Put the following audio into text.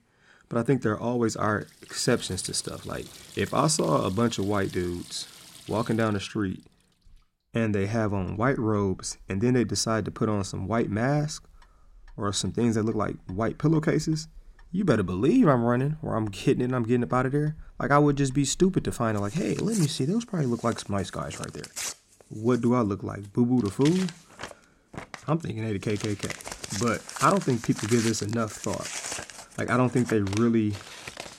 But I think there are always are exceptions to stuff. Like if I saw a bunch of white dudes walking down the street and they have on white robes, and then they decide to put on some white mask or some things that look like white pillowcases, you better believe I'm running or I'm getting it and I'm getting up out of there. Like I would just be stupid to find it like, hey, let me see, those probably look like some nice guys right there. What do I look like, boo boo the fool? i'm thinking a to kkk but i don't think people give this enough thought like i don't think they really